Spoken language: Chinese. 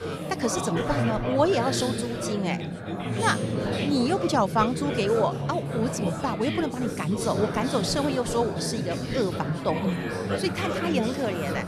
对。那可是怎么办呢？我也要收租金哎、欸嗯。那。你又不缴房租给我啊，我怎么办？我又不能把你赶走，我赶走社会又说我是一个恶房东。嗯，所以看他也很可怜哎、